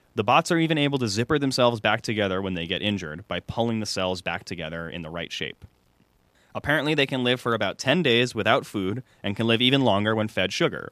The bots are even able to zipper themselves back together when they get injured by pulling the cells back together in the right shape. Apparently, they can live for about 10 days without food and can live even longer when fed sugar,